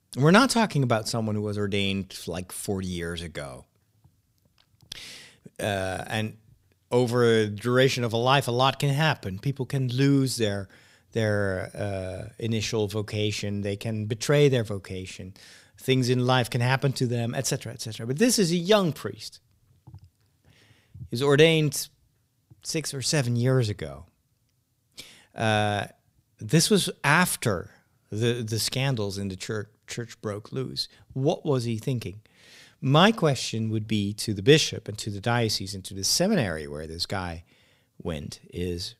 We're not talking about someone who was ordained like 40 years ago. Uh, and over the duration of a life, a lot can happen. People can lose their their uh, initial vocation. They can betray their vocation things in life can happen to them, etc., cetera, etc. Cetera. but this is a young priest. he was ordained six or seven years ago. Uh, this was after the, the scandals in the church, church broke loose. what was he thinking? my question would be to the bishop and to the diocese and to the seminary where this guy went is,